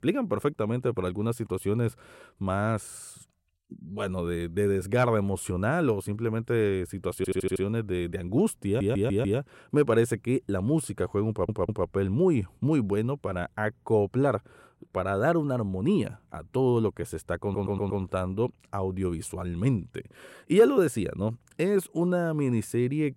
perfectamente para algunas situaciones más bueno. de, de desgarro emocional. o simplemente de situaciones de, de angustia. Me parece que la música juega un papel muy, muy bueno para acoplar para dar una armonía a todo lo que se está contando audiovisualmente. Y ya lo decía, ¿no? Es una miniserie